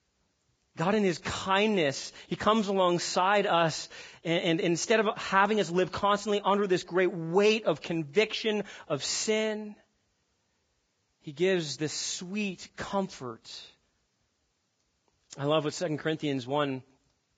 God, in His kindness, He comes alongside us, and, and instead of having us live constantly under this great weight of conviction of sin, He gives this sweet comfort. I love what Second Corinthians one